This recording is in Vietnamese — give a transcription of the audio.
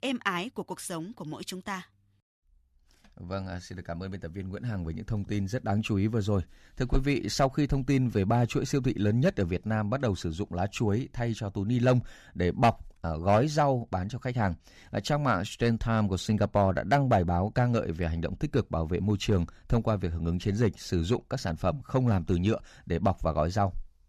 êm ái của cuộc sống của mỗi chúng ta. Vâng, xin được cảm ơn biên tập viên Nguyễn Hằng với những thông tin rất đáng chú ý vừa rồi. Thưa quý vị, sau khi thông tin về ba chuỗi siêu thị lớn nhất ở Việt Nam bắt đầu sử dụng lá chuối thay cho túi ni lông để bọc gói rau bán cho khách hàng. Trang mạng Strand Time của Singapore đã đăng bài báo ca ngợi về hành động tích cực bảo vệ môi trường thông qua việc hưởng ứng chiến dịch sử dụng các sản phẩm không làm từ nhựa để bọc và gói rau.